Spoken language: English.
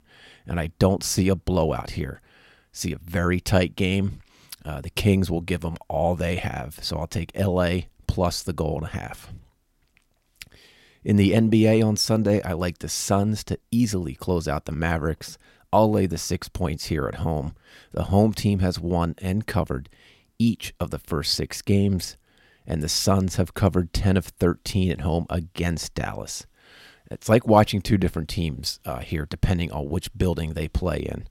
And I don't see a blowout here. See a very tight game. Uh, the Kings will give them all they have. So I'll take LA plus the goal and a half. In the NBA on Sunday, I like the Suns to easily close out the Mavericks. I'll lay the six points here at home. The home team has won and covered each of the first six games, and the Suns have covered 10 of 13 at home against Dallas. It's like watching two different teams uh, here, depending on which building they play in.